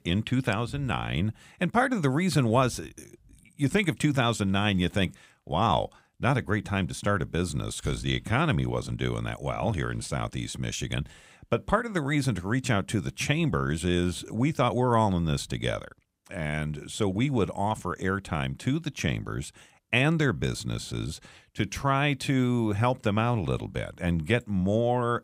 in 2009. And part of the reason was you think of 2009, you think, wow, not a great time to start a business because the economy wasn't doing that well here in Southeast Michigan. But part of the reason to reach out to the chambers is we thought we're all in this together. And so we would offer airtime to the chambers and their businesses to try to help them out a little bit and get more